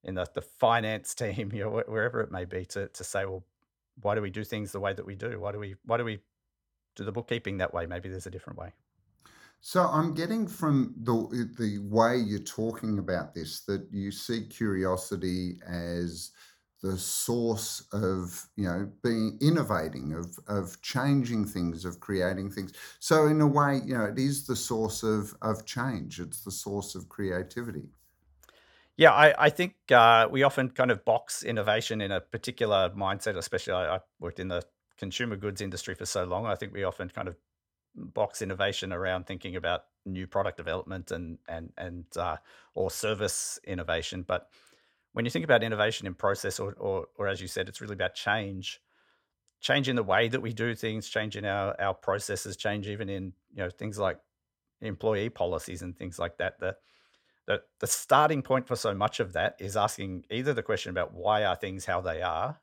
in the, the finance team you know wherever it may be to to say well why do we do things the way that we do why do we why do we to the bookkeeping that way, maybe there's a different way. So I'm getting from the the way you're talking about this that you see curiosity as the source of you know being innovating, of of changing things, of creating things. So in a way, you know, it is the source of of change. It's the source of creativity. Yeah, I I think uh, we often kind of box innovation in a particular mindset, especially I, I worked in the. Consumer goods industry for so long. I think we often kind of box innovation around thinking about new product development and and and uh, or service innovation. But when you think about innovation in process, or or or as you said, it's really about change, change in the way that we do things, change in our our processes, change even in you know things like employee policies and things like that. the The, the starting point for so much of that is asking either the question about why are things how they are,